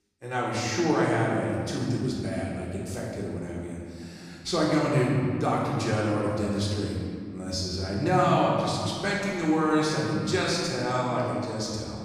And I was sure I had a tooth that was bad, like infected or what have you. So I go into Dr. Judd, Art of Dentistry. And I says, I know, I'm just expecting the worst. I can just tell. I can just tell.